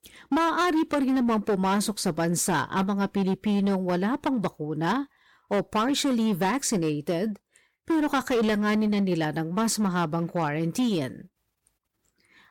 Maaari pa rin naman pumasok sa bansa ang mga Pilipinong wala pang bakuna o partially vaccinated pero kakailanganin na nila ng mas mahabang quarantine.